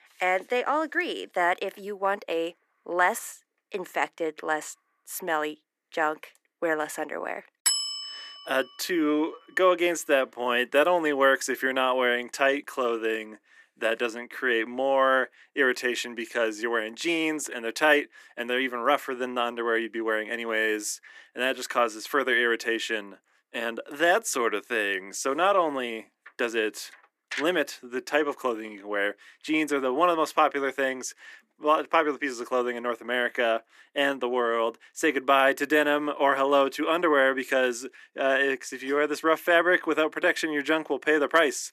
And they all agree that if you want a less infected, less smelly, junk, wear less underwear. Uh, to go against that point, that only works if you're not wearing tight clothing that doesn't create more irritation because you're wearing jeans and they're tight and they're even rougher than the underwear you'd be wearing, anyways. And that just causes further irritation and that sort of thing. So, not only does it Limit the type of clothing you can wear. Jeans are the one of the most popular things, popular pieces of clothing in North America and the world. Say goodbye to denim or hello to underwear because uh, if you wear this rough fabric without protection, your junk will pay the price.